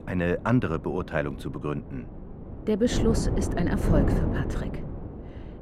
eine andere Beurteilung zu begründen. Der Beschluss ist ein Erfolg für Patrick.